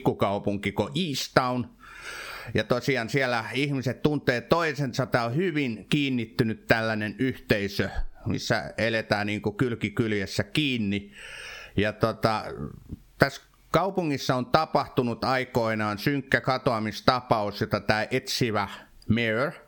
kuin East Ja tosiaan siellä ihmiset tuntee toisensa, tää on hyvin kiinnittynyt tällainen yhteisö, missä eletään niin kylkikyljessä kiinni. Ja tota... Kaupungissa on tapahtunut aikoinaan synkkä katoamistapaus, jota tämä etsivä mayor